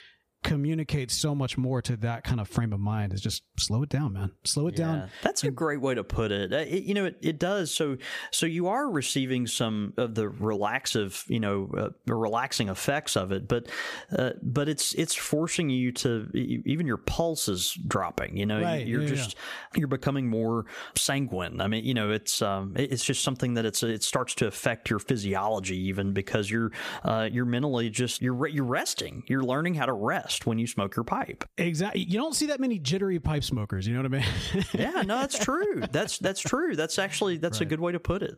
communicate so much more to that kind of frame of mind is just slow it down man slow it yeah, down that's and- a great way to put it, uh, it you know it, it does so so you are receiving some of the relaxive you know uh, relaxing effects of it but uh, but it's it's forcing you to even your pulse is dropping you know right, you're yeah, just yeah you're becoming more sanguine. I mean, you know, it's um it's just something that it's it starts to affect your physiology even because you're uh you're mentally just you're you're resting. You're learning how to rest when you smoke your pipe. Exactly. You don't see that many jittery pipe smokers, you know what I mean? yeah, no, that's true. That's that's true. That's actually that's right. a good way to put